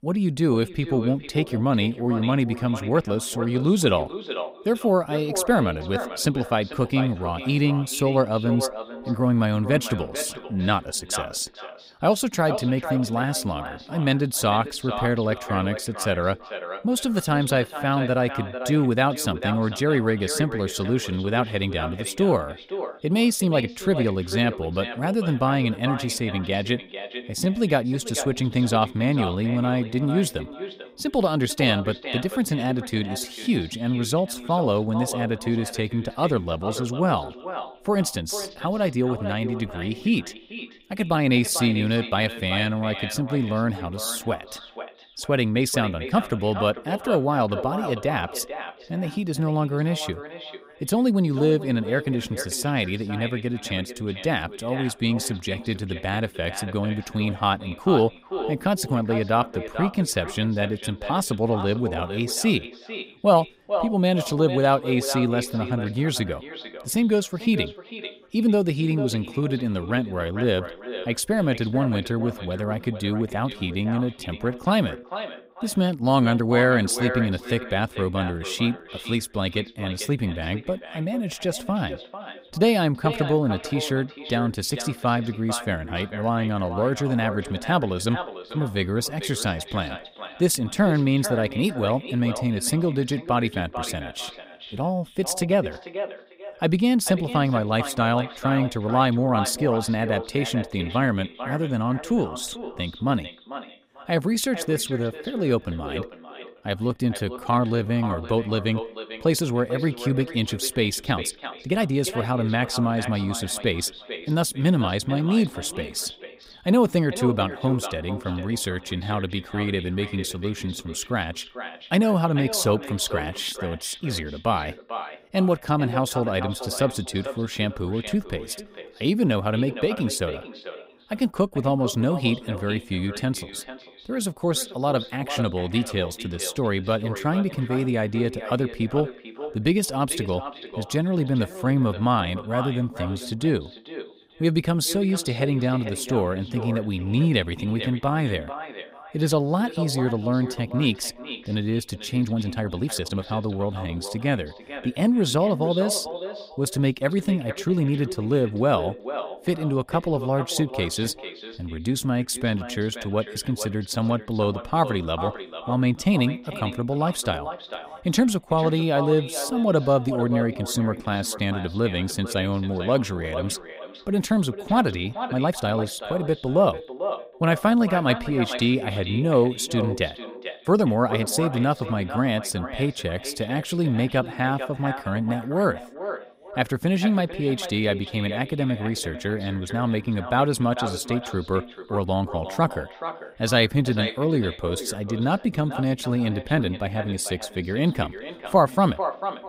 what do you do if people won't take your money or your money becomes worthless or you lose it all? Therefore, I experimented with simplified cooking, raw eating, solar ovens, and growing my own vegetables. Not a success. I also tried to make things last longer. I mended socks, repaired electronics, etc. Most of the times I found that I could do without something or jerry-rig a simpler solution without heading down to the store. It may seem like a trivial example, but rather than buying an energy-saving gadget, I simply got used to switching things off manually when I didn't use them. Simple to understand, but the difference in attitude is huge, and results follow when this attitude is taken to other levels as well. For instance, how would I deal with 90 degree heat? I could buy an AC unit, buy a fan, or I could simply learn how to sweat. Sweating may sound uncomfortable, but after a while, the body adapts and the heat is no longer an issue. It's only when you live in an air conditioned society that you never get a chance to adapt, always being subjected to the bad effects of going between hot and cool, and consequently adopt the preconception that it's impossible to live without AC. Well, people managed to live without AC less than 100 years ago. The same goes for heating. Even though the heating was included in the rent where I lived, I experimented one winter with whether I could do without heating in a temperate climate. This meant long underwear and sleeping in a thick bathrobe under a sheet, a fleece blanket, and a sleeping bag, but I managed just fine. Today I am comfortable in a t-shirt down to 65 degrees Fahrenheit, relying on a larger than average metabolism from a vigorous exercise plan. This in turn means that I can eat well and maintain a single-digit body fat percentage. It all fits together. I began simplifying my lifestyle, trying to rely more on skills and adaptation to the environment rather than on tools. Think money. I have researched this with a fairly open mind. I have looked into car living or boat living, places where every cubic inch of space counts, to get ideas for how to maximize my use of space and thus minimize my need for space. I know a thing or two about homesteading from research in how to be creative in making solutions from scratch. I know how to make soap from scratch, though it's easier to buy, and what common household items to substitute for shampoo or toothpaste. I even know how to make baking soda. I can cook with almost no heat and very few utensils. There is, of course, a lot of actionable details to this story, but in trying to convey the idea to other people, the biggest obstacle has generally been the frame of mind rather than things to do. We have become so used to heading down to the store and thinking that we need everything we can buy there. It is a lot easier to learn techniques than it is to change one's entire belief system of how the world hangs together. The end result of all this was to make everything I truly needed to live well fit into a couple of large suitcases and reduce my expenditures to what is considered somewhat below the poverty level while maintaining a comfortable lifestyle. In terms of quality, I live somewhat above the ordinary consumer class standard of living since I own more luxury items, but in terms of quantity, my lifestyle is quite a bit below. When I finally got my PhD, I had no student debt. Furthermore, I had saved enough of my grants and paychecks to actually make up half of my current net worth. After finishing my PhD, I became an academic researcher and was now making about as much as a state trooper or a long haul trucker. As I have hinted in earlier posts, I did not become financially independent by having a six figure income. Far from it.